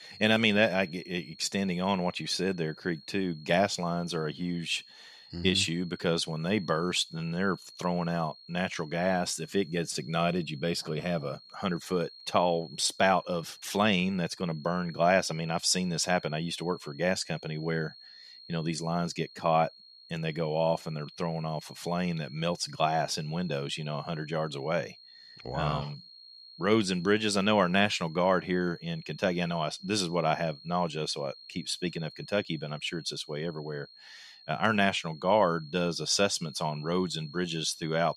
And I mean that I, extending on what you said there, Creek too, gas lines are a huge mm-hmm. issue because when they burst and they're throwing out natural gas. If it gets ignited, you basically have a hundred foot tall spout of flame that's gonna burn glass. I mean, I've seen this happen. I used to work for a gas company where, you know, these lines get caught and they go off and they're throwing off a flame that melts glass in windows, you know, a hundred yards away. Wow. Um, roads and bridges i know our national guard here in kentucky i know I, this is what i have knowledge of so i keep speaking of kentucky but i'm sure it's this way everywhere uh, our national guard does assessments on roads and bridges